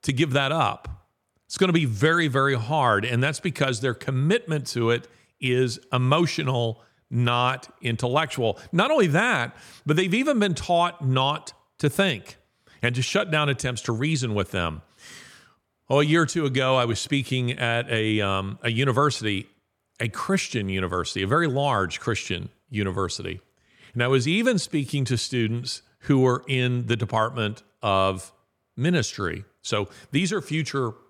to give that up. It's gonna be very, very hard. And that's because their commitment to it is emotional, not intellectual. Not only that, but they've even been taught not to think and to shut down attempts to reason with them. Oh, well, a year or two ago, I was speaking at a, um, a university, a Christian university, a very large Christian university. And I was even speaking to students who were in the Department of Ministry. So these are future